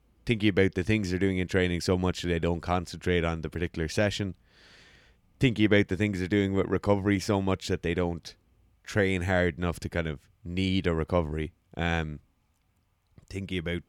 thinking about the things they're doing in training so much that they don't concentrate on the particular session thinking about the things they're doing with recovery so much that they don't train hard enough to kind of need a recovery um thinking about